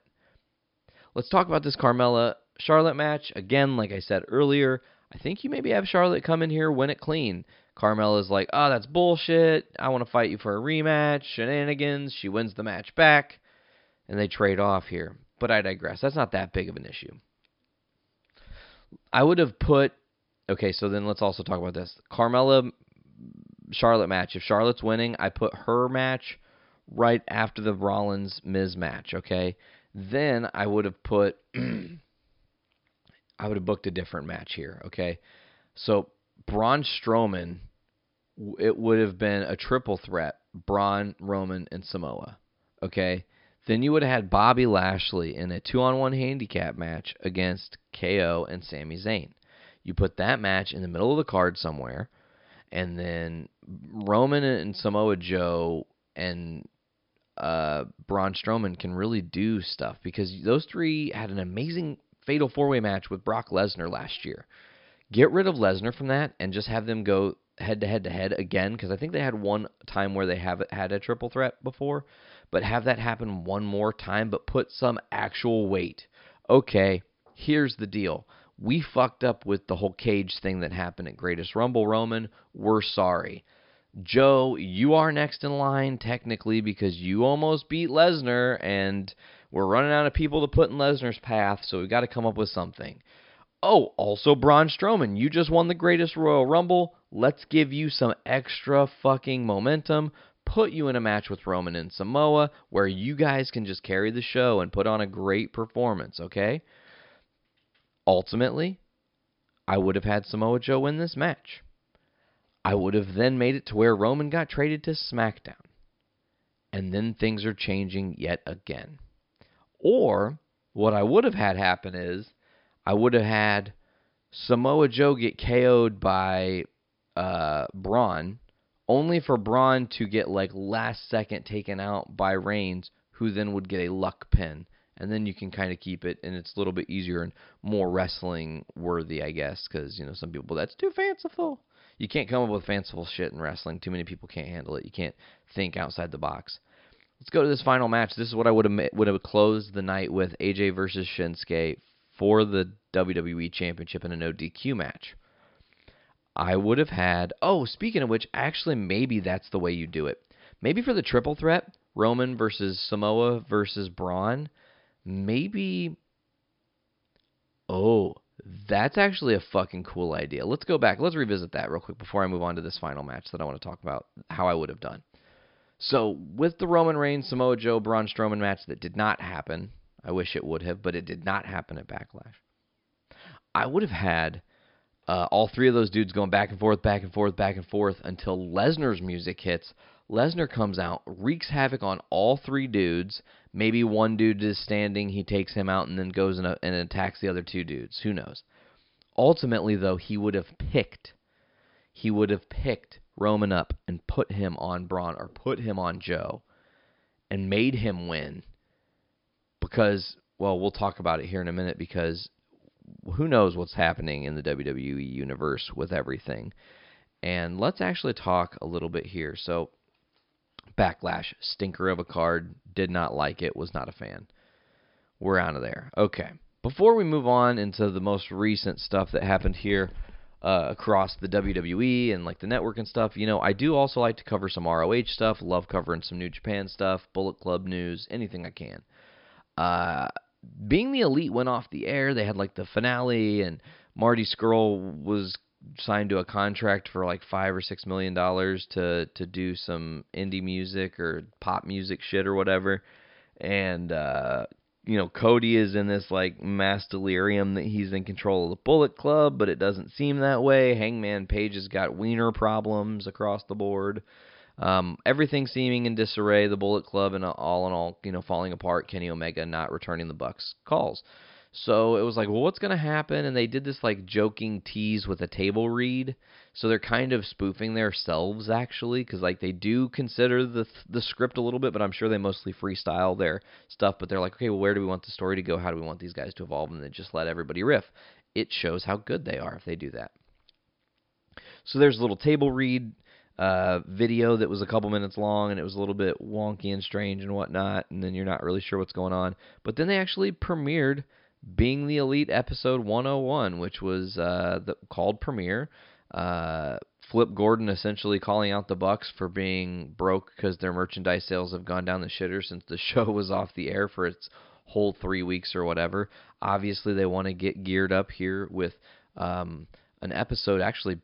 Let's talk about this Carmella Charlotte match again. Like I said earlier, I think you maybe have Charlotte come in here win it clean. Carmella is like, oh, that's bullshit. I want to fight you for a rematch. Shenanigans. She wins the match back, and they trade off here. But I digress. That's not that big of an issue. I would have put. Okay, so then let's also talk about this Carmella Charlotte match. If Charlotte's winning, I put her match right after the Rollins Miz match. Okay, then I would have put. I would have booked a different match here. Okay, so Braun Strowman. It would have been a triple threat, Braun, Roman, and Samoa. Okay. Then you would have had Bobby Lashley in a two on one handicap match against KO and Sami Zayn. You put that match in the middle of the card somewhere, and then Roman and Samoa Joe and uh, Braun Strowman can really do stuff because those three had an amazing fatal four way match with Brock Lesnar last year. Get rid of Lesnar from that and just have them go head to head to head again because i think they had one time where they haven't had a triple threat before but have that happen one more time but put some actual weight okay here's the deal we fucked up with the whole cage thing that happened at greatest rumble roman we're sorry joe you are next in line technically because you almost beat lesnar and we're running out of people to put in lesnar's path so we've got to come up with something Oh, also Braun Strowman, you just won the greatest Royal Rumble. Let's give you some extra fucking momentum, put you in a match with Roman in Samoa where you guys can just carry the show and put on a great performance, okay? Ultimately, I would have had Samoa Joe win this match. I would have then made it to where Roman got traded to SmackDown. And then things are changing yet again. Or what I would have had happen is. I would have had Samoa Joe get KO'd by uh, Braun, only for Braun to get like last second taken out by Reigns, who then would get a luck pin, and then you can kind of keep it, and it's a little bit easier and more wrestling worthy, I guess, because you know some people well, that's too fanciful. You can't come up with fanciful shit in wrestling. Too many people can't handle it. You can't think outside the box. Let's go to this final match. This is what I would have would have closed the night with AJ versus Shinsuke. For the WWE Championship in an ODQ match, I would have had. Oh, speaking of which, actually, maybe that's the way you do it. Maybe for the Triple Threat: Roman versus Samoa versus Braun. Maybe. Oh, that's actually a fucking cool idea. Let's go back. Let's revisit that real quick before I move on to this final match that I want to talk about how I would have done. So with the Roman Reigns, Samoa Joe, Braun Strowman match that did not happen. I wish it would have, but it did not happen at backlash. I would have had uh, all three of those dudes going back and forth, back and forth, back and forth until Lesnar's music hits, Lesnar comes out, wreaks havoc on all three dudes. Maybe one dude is standing, he takes him out and then goes a, and attacks the other two dudes. Who knows? Ultimately though, he would have picked he would have picked Roman up and put him on Braun or put him on Joe and made him win. Because, well, we'll talk about it here in a minute because who knows what's happening in the WWE universe with everything. And let's actually talk a little bit here. So, backlash, stinker of a card, did not like it, was not a fan. We're out of there. Okay. Before we move on into the most recent stuff that happened here uh, across the WWE and like the network and stuff, you know, I do also like to cover some ROH stuff, love covering some New Japan stuff, Bullet Club news, anything I can. Uh being the elite went off the air, they had like the finale and Marty Skrull was signed to a contract for like five or six million dollars to, to do some indie music or pop music shit or whatever. And uh, you know, Cody is in this like mass delirium that he's in control of the bullet club, but it doesn't seem that way. Hangman Page has got wiener problems across the board. Um, everything seeming in disarray the bullet club and all in all you know falling apart kenny omega not returning the bucks calls so it was like well what's going to happen and they did this like joking tease with a table read so they're kind of spoofing their selves actually because like they do consider the, th- the script a little bit but i'm sure they mostly freestyle their stuff but they're like okay well where do we want the story to go how do we want these guys to evolve and they just let everybody riff it shows how good they are if they do that so there's a little table read a uh, video that was a couple minutes long and it was a little bit wonky and strange and whatnot, and then you're not really sure what's going on. But then they actually premiered "Being the Elite" episode 101, which was uh, the, called premiere. Uh, Flip Gordon essentially calling out the Bucks for being broke because their merchandise sales have gone down the shitter since the show was off the air for its whole three weeks or whatever. Obviously, they want to get geared up here with. Um, an episode actually